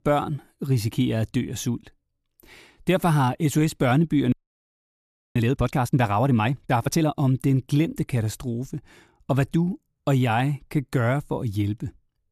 børn risikerer at dø af sult. Derfor har SOS børnebyerne lavet podcasten Hvad rager det mig, der fortæller om den glemte katastrofe, og hvad du og jeg kan gøre for at hjælpe.